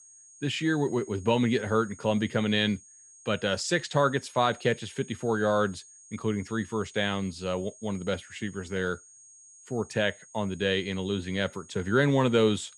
this year with, with bowman getting hurt and Columbia coming in but uh, six targets five catches 54 yards including three first downs uh, one of the best receivers there for tech on the day in a losing effort. So, if you're in one of those